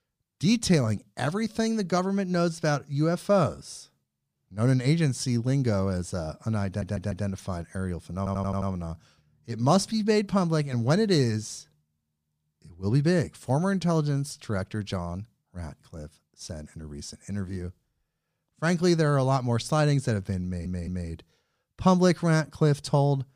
detailing everything the government knows about ufos known in agency lingo as uh, unidentified aerial phenomena it must be made public. And when it is, it will be big, former intelligence director John Ratcliffe said in a recent interview. Frankly, there are a lot more sightings that have been made public, Ratcliffe told